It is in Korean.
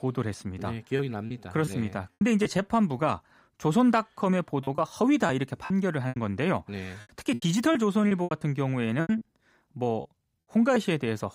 했습니다. 네, 기억이 납니다. 그렇습니다. 그런데 네. 이제 재판부가 조선닷컴의 보도가 허위다 이렇게 판결을 한 건데요. 네. 특히 디지털 조선일보 같은 경우에는 뭐, 홍가희 씨에 대해서